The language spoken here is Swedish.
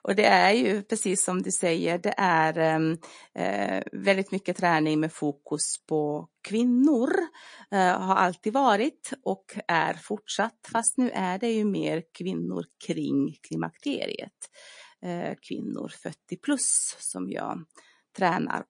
Och det är ju precis som du säger, det är äh, väldigt mycket träning med fokus på kvinnor, äh, har alltid varit och är fortsatt, fast nu är det ju mer kvinnor kring klimakteriet kvinnor 40 plus som jag tränar